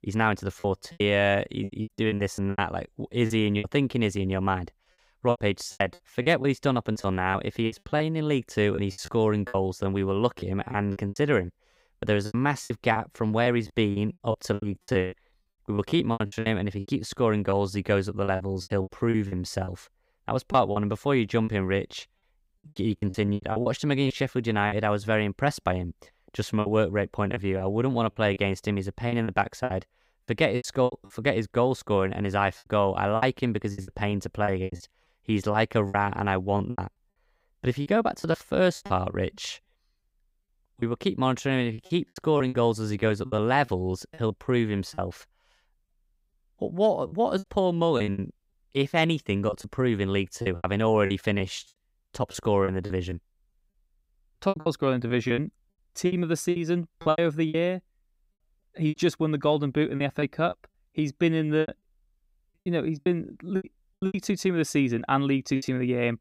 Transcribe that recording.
He's now into the fourth tier. He's doing this and that. Like, is he in your thinking? Is he in your mind? Rob Page said, Forget what he's done up until now. If he is playing in League Two and he's scoring goals, then we will look at him and consider him. But there is a massive gap from where he's been up to League Two. We will keep monitoring him, and if he keeps scoring goals he goes up the levels, he'll prove himself. That was part one. And before you jump in, Rich, he continued, I watched him against Sheffield United. I was very impressed by him just from a work rate point of view. I wouldn't want to play against him. He's a pain in the backside. Forget his, skull, forget his goal scoring and his eye for goal. I like him because he's a pain to play against. He's like a rat and I want that. But if you go back to the first part, Rich, we will keep monitoring If he keeps scoring goals as he goes up the levels, he'll prove himself. What, what has Paul Mullen, if anything, got to prove in League 2, having already finished top scorer in the division? Top goal scorer in the division team of the season player of the year he's just won the golden boot in the fa cup he's been in the you know he's been Le- league two team of the season and league two team of the game